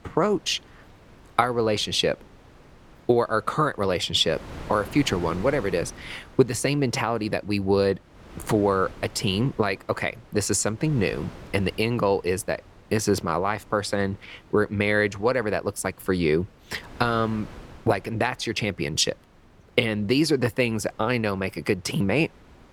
our relationship or our current relationship or a future one, whatever it is, with the same mentality that we would for a team, like, okay, this is something new. And the end goal is that this is my life person. We're at marriage, whatever that looks like for you. Um, like, and that's your championship. And these are the things that I know make a good teammate.